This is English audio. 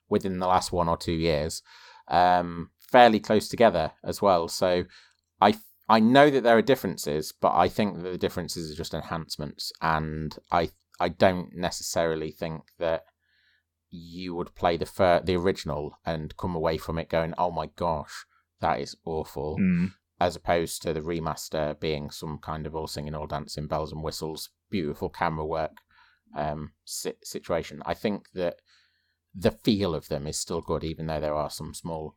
within the last one or two years um, fairly close together as well so i i know that there are differences but i think that the differences are just enhancements and i i don't necessarily think that you would play the fir- the original, and come away from it going, "Oh my gosh, that is awful," mm-hmm. as opposed to the remaster being some kind of all singing, all dancing bells and whistles, beautiful camera work, um, sit- situation. I think that the feel of them is still good, even though there are some small